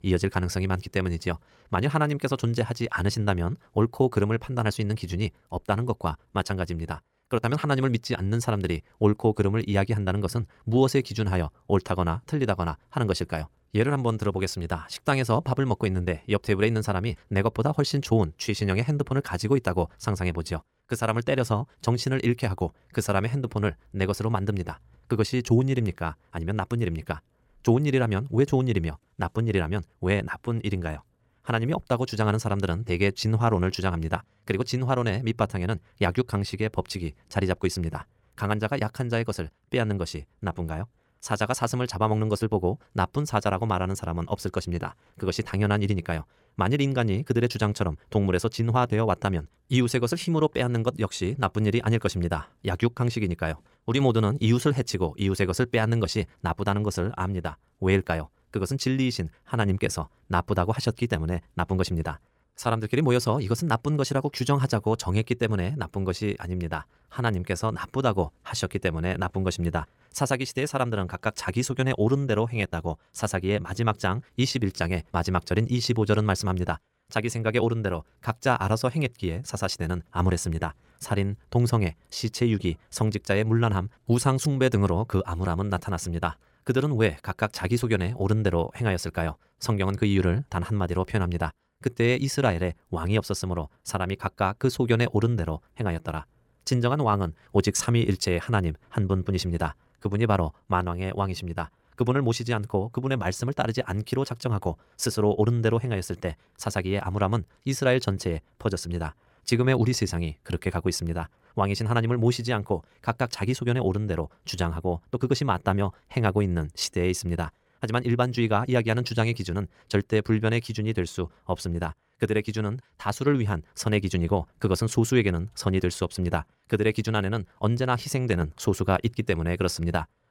이어질 가능성이 많기 때문이지요. 만일 하나님께서 존재하지 않으신다면 옳고 그름을 판단할 수 있는 기준이 없다는 것과 마찬가지입니다. 그렇다면 하나님을 믿지 않는 사람들이 옳고 그름을 이야기한다는 것은 무엇에 기준하여 옳다거나 틀리다거나 하는 것일까요? 예를 한번 들어보겠습니다. 식당에서 밥을 먹고 있는데 옆 테이블에 있는 사람이 내 것보다 훨씬 좋은 최신형의 핸드폰을 가지고 있다고 상상해 보지요. 그 사람을 때려서 정신을 잃게 하고 그 사람의 핸드폰을 내 것으로 만듭니다. 그것이 좋은 일입니까? 아니면 나쁜 일입니까? 좋은 일이라면 왜 좋은 일이며 나쁜 일이라면 왜 나쁜 일인가요? 하나님이 없다고 주장하는 사람들은 대개 진화론을 주장합니다. 그리고 진화론의 밑바탕에는 약육강식의 법칙이 자리 잡고 있습니다. 강한 자가 약한 자의 것을 빼앗는 것이 나쁜가요? 사자가 사슴을 잡아먹는 것을 보고 나쁜 사자라고 말하는 사람은 없을 것입니다. 그것이 당연한 일이니까요. 만일 인간이 그들의 주장처럼 동물에서 진화되어 왔다면 이웃의 것을 힘으로 빼앗는 것 역시 나쁜 일이 아닐 것입니다. 약육강식이니까요. 우리 모두는 이웃을 해치고 이웃의 것을 빼앗는 것이 나쁘다는 것을 압니다. 왜일까요? 그것은 진리이신 하나님께서 나쁘다고 하셨기 때문에 나쁜 것입니다. 사람들끼리 모여서 이것은 나쁜 것이라고 규정하자고 정했기 때문에 나쁜 것이 아닙니다. 하나님께서 나쁘다고 하셨기 때문에 나쁜 것입니다. 사사기 시대의 사람들은 각각 자기 소견에 옳은 대로 행했다고 사사기의 마지막 장2 1장의 마지막 절인 25절은 말씀합니다. 자기 생각에 옳은 대로 각자 알아서 행했기에 사사시대는 암울했습니다. 살인, 동성애, 시체유기, 성직자의 문란함, 우상숭배 등으로 그 암울함은 나타났습니다. 그들은 왜 각각 자기 소견에 옳은 대로 행하였을까요? 성경은 그 이유를 단 한마디로 표현합니다. 그때에 이스라엘에 왕이 없었으므로 사람이 각각 그 소견에 옳은 대로 행하였더라. 진정한 왕은 오직 삼위일체의 하나님 한 분뿐이십니다. 그분이 바로 만왕의 왕이십니다. 그분을 모시지 않고 그분의 말씀을 따르지 않기로 작정하고 스스로 옳은 대로 행하였을 때 사사기의 암울함은 이스라엘 전체에 퍼졌습니다. 지금의 우리 세상이 그렇게 가고 있습니다. 왕이신 하나님을 모시지 않고 각각 자기 소견에 옳은 대로 주장하고 또 그것이 맞다며 행하고 있는 시대에 있습니다. 하지만 일반주의가 이야기하는 주장의 기준은 절대 불변의 기준이 될수 없습니다. 그들의 기준은 다수를 위한 선의 기준이고 그것은 소수에게는 선이 될수 없습니다. 그들의 기준 안에는 언제나 희생되는 소수가 있기 때문에 그렇습니다.